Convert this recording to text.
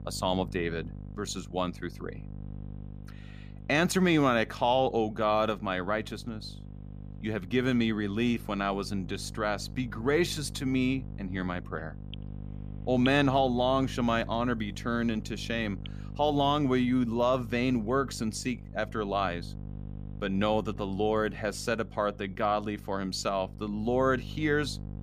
a Psalm of David, verses 1 through 3. Answer me when I call, O God of my righteousness. You have given me relief when I was in distress. Be gracious to me and hear my prayer. O men, how long shall my honor be turned into shame? How long will you love vain works and seek after lies, but know that the Lord has set apart the godly for himself? the Lord hears